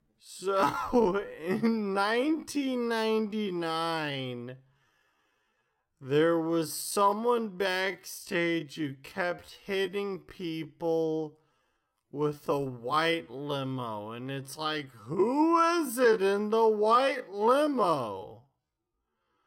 So in nineteen ninety nine, there was someone backstage who kept hitting people. With a white limo. And it's like, who is it in the white limo?